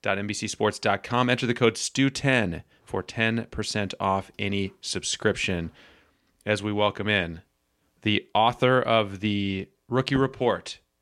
Enter the code STU10 for 10% off any subscription. As we welcome in the author of the rookie report,